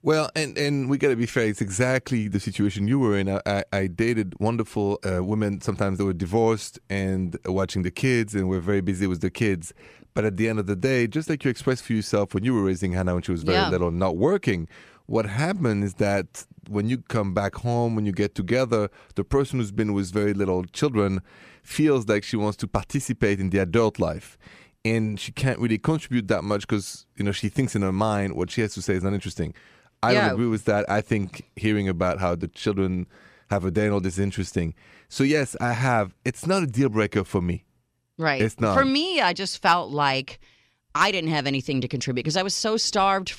well and, and we got to be fair it's exactly the situation you were in i, I dated wonderful uh, women sometimes they were divorced and watching the kids and we're very busy with the kids but at the end of the day just like you expressed for yourself when you were raising hannah when she was very yeah. little not working what happened is that when you come back home, when you get together, the person who's been with very little children feels like she wants to participate in the adult life. And she can't really contribute that much because, you know, she thinks in her mind what she has to say is not interesting. I yeah. don't agree with that. I think hearing about how the children have a day and all this is interesting. So, yes, I have. It's not a deal breaker for me. Right. It's not For me, I just felt like... I didn't have anything to contribute because I was so starved